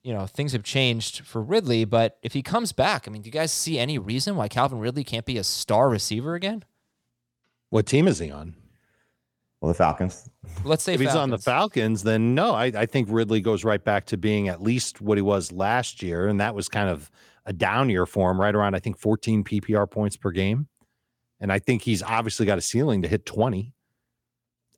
You know, things have changed for Ridley, but if he comes back, I mean, do you guys see any reason why Calvin Ridley can't be a star receiver again? What team is he on? Well, the Falcons. Let's say if he's on the Falcons, then no, I I think Ridley goes right back to being at least what he was last year. And that was kind of a down year for him, right around, I think, 14 PPR points per game. And I think he's obviously got a ceiling to hit 20.